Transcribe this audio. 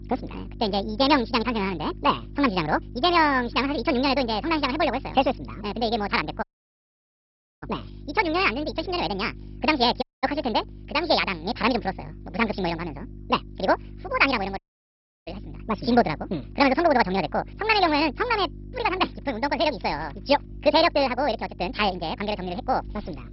그렇습니다. 네, 그때 이제 이재명 시장이 탄생을 하는데 네. 성남시장으로 이재명 시장은 사실 2006년에도 이제 성남시장을 해보려고 했어요. 재수했습니다. 네, 근데 이게 뭐잘안 됐고 네. 2006년에는 안 됐는데 2010년에 왜 됐냐? 그 당시에 기억하실 텐데 그 당시에 야당의 바람이 좀 불었어요. 뭐 무상급식 뭐 이런 거 하면서 네, 그리고 후보도 아니라 뭐 이런 거를 했습니다. 맞습니다. 진보들하고 음. 그러면서 선거보도가 정리가 됐고 성남의 경우에는 성남의 뿌리가 상당히 깊은 운동권 세력이 있어요. 있죠. 그 세력들하고 이렇게 어쨌든 잘 이제 관계를 정리를 했고 맞습니다.